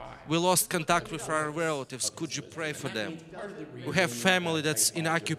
We lost contact with our relatives. Could you pray for them? We have family that's in